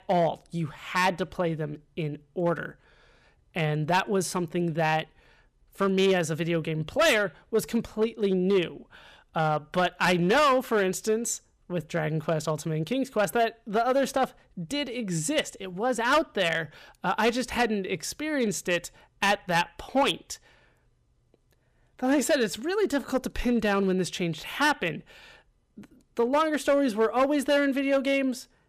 all. You had to play them in order. And that was something that, for me as a video game player, was completely new. Uh, but I know, for instance, with Dragon Quest, Ultimate, and King's Quest, that the other stuff did exist. It was out there. Uh, I just hadn't experienced it at that point. But like I said, it's really difficult to pin down when this change happened. The longer stories were always there in video games